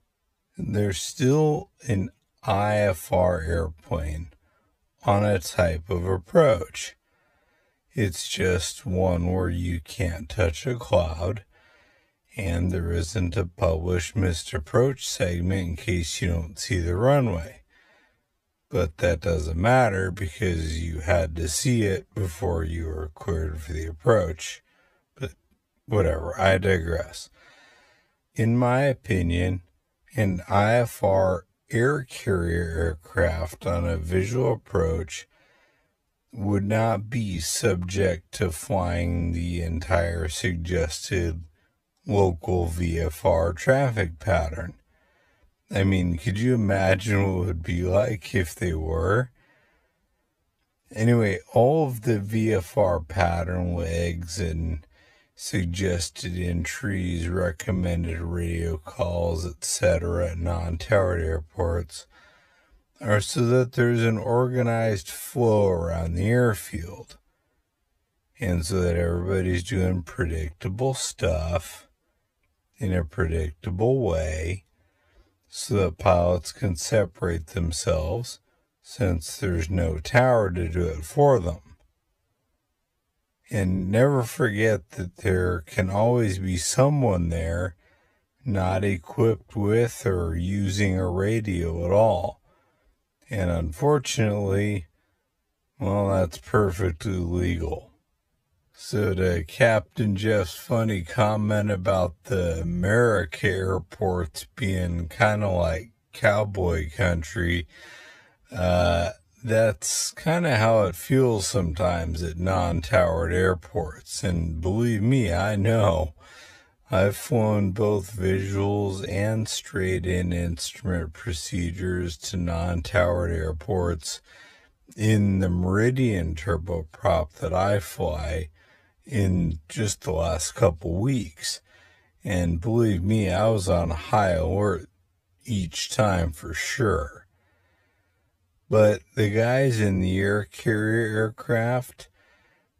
There's still an IFR airplane on a type of approach. It's just one where you can't touch a cloud and there isn't a published missed approach segment in case you don't see the runway. But that doesn't matter because you had to see it before you were cleared for the approach. But whatever, I digress. In my opinion, an IFR air carrier aircraft on a visual approach would not be subject to flying the entire suggested local VFR traffic pattern. I mean, could you imagine what it would be like if they were? Anyway, all of the VFR pattern legs and suggested entries, recommended radio calls, etc., at non-towered airports are so that there's an organized flow around the airfield and so that everybody's doing predictable stuff in a predictable way so that pilots can separate themselves since there's no tower to do it for them. And never forget that there can always be someone there not equipped with or using a radio at all. And unfortunately, well that's perfectly legal. So to Captain Jeff's funny comment about the America airports being kind of like cowboy country, uh, that's kind of how it feels sometimes at non-towered airports, and believe me, I know. I've flown both visuals and straight-in instrument procedures to non-towered airports in the Meridian turboprop that I fly in just the last couple weeks, and believe me, I was on high alert each time for sure. But the guys in the air carrier aircraft,